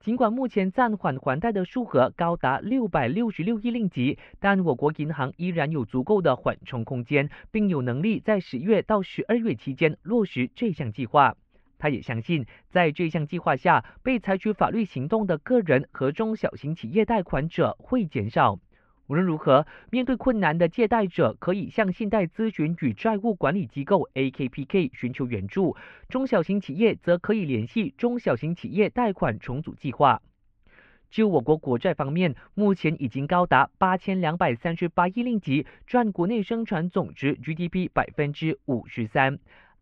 尽管目前暂缓还贷的数额高达六百六十六亿令吉，但我国银行依然有足够的缓冲空间，并有能力在十月到十二月期间落实这项计划。他也相信，在这项计划下，被采取法律行动的个人和中小型企业贷款者会减少。无论如何，面对困难的借贷者可以向信贷咨询与债务管理机构 （AKPK） 寻求援助；中小型企业则可以联系中小型企业贷款重组计划。就我国国债方面，目前已经高达八千两百三十八亿令吉，占国内生产总值 （GDP） 百分之五十三。